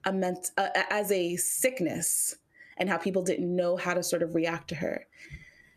a ment- uh, as a sickness and how people didn't know how to sort of react to her